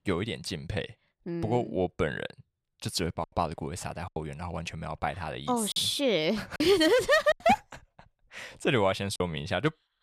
有一点敬佩。不过我本人就只会把我爸的骨灰撒在后院，然后完全没有拜他的意思。哦，是。这里我要先说明一下，就